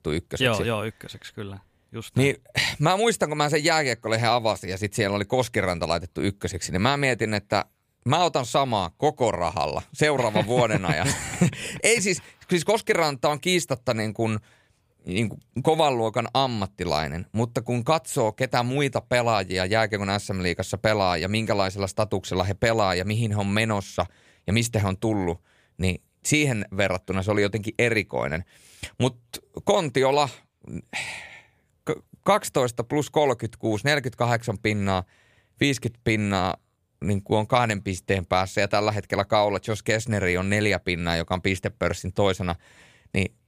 ykköseksi? Joo, joo, ykköseksi kyllä. Just niin, mä muistan, kun mä sen jääkiekkolehden avasin ja sitten siellä oli Koskiranta laitettu ykköseksi. Niin mä mietin, että mä otan samaa koko rahalla seuraavan vuoden ajan. Ei siis, siis, Koskiranta on kiistatta niin kuin, niin kuin kovan luokan ammattilainen, mutta kun katsoo ketä muita pelaajia jääkiekon SM-liigassa pelaa ja minkälaisella statuksella he pelaa ja mihin he on menossa ja mistä he on tullut, niin siihen verrattuna se oli jotenkin erikoinen. Mutta Kontiola... 12 plus 36, 48 pinnaa, 50 pinnaa niin on kahden pisteen päässä. Ja tällä hetkellä kaula, jos Kesneri on neljä pinnaa, joka on pistepörssin toisena. Niin